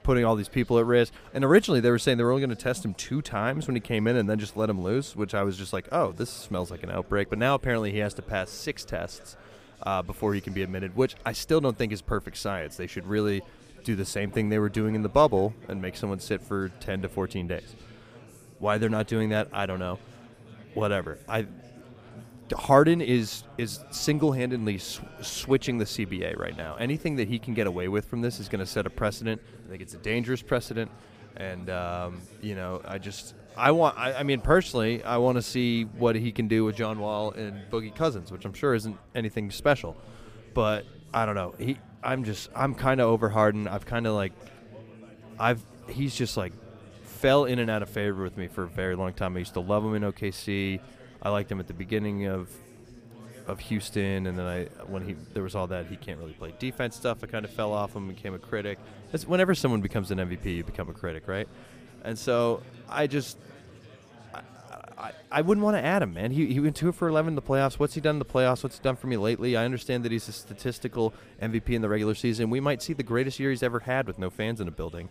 putting all these people at risk. And originally they were saying they were only going to test him two times when he came in and then just let him loose, which I was just like, oh, this smells like an outbreak. But now apparently he has to pass six tests uh, before he can be admitted, which I still don't think is perfect science. They should really do the same thing they were doing in the bubble and make someone sit for 10 to 14 days. Why they're not doing that, I don't know. Whatever. I. Harden is is single handedly sw- switching the CBA right now. Anything that he can get away with from this is going to set a precedent. I think it's a dangerous precedent, and um, you know, I just I want. I, I mean, personally, I want to see what he can do with John Wall and Boogie Cousins, which I'm sure isn't anything special. But I don't know. He, I'm just, I'm kind of over Harden. I've kind of like, I've he's just like fell in and out of favor with me for a very long time. I used to love him in OKC. I liked him at the beginning of of Houston, and then I when he there was all that he can't really play defense stuff. I kind of fell off him, became a critic. It's whenever someone becomes an MVP, you become a critic, right? And so I just I, I, I wouldn't want to add him, man. He he went two for eleven in the playoffs. What's he done in the playoffs? What's he done for me lately? I understand that he's a statistical MVP in the regular season. We might see the greatest year he's ever had with no fans in the building,